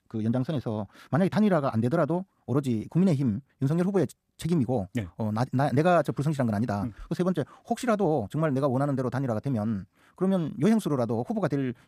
그 연장선에서 만약에 단일화가 안 되더라도 오로지 국민의 힘 윤석열 후보의 책임이고 네. 어나 나, 내가 저 불성실한 건 아니다. 음. 그세 번째 혹시라도 정말 내가 원하는 대로 단일화가 되면 그러면 여행수로라도 후보가 될